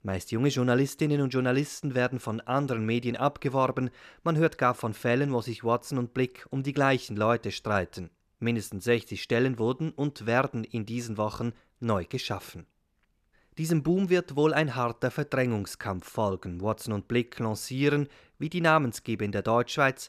Meist junge Journalistinnen und Journalisten werden von anderen Medien abgeworben, man hört gar von Fällen, wo sich Watson und Blick um die gleichen Leute streiten mindestens 60 Stellen wurden und werden in diesen Wochen neu geschaffen. Diesem Boom wird wohl ein harter Verdrängungskampf folgen. Watson und Blick lancieren, wie die Namensgeber in der Deutschschweiz,